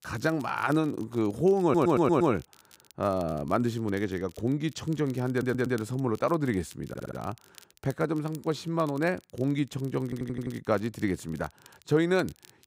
가장 많은 그 호응을 어, 만드신 분에게 저희가 공기청정기 한 대를 선물로 따로 드리겠습니다. 백화점 상품권 0만 원에 공기청정기까지 드리겠습니다. 저희는